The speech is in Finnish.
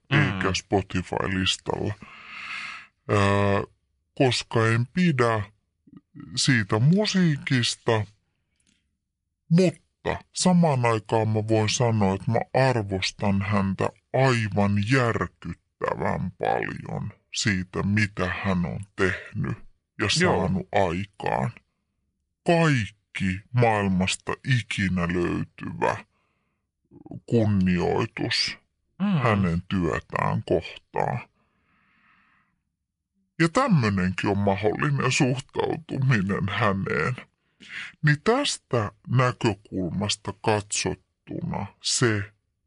eikä Spotify-listalla, Ää, koska en pidä siitä musiikista, mutta samaan aikaan mä voin sanoa, että mä arvostan häntä aivan järkyttävän paljon siitä, mitä hän on tehnyt ja saanut Joo. aikaan. Kaikki maailmasta ikinä löytyvä kunnioitus mm. hänen työtään kohtaan. Ja tämmöinenkin on mahdollinen suhtautuminen häneen. Niin tästä näkökulmasta katsottuna se,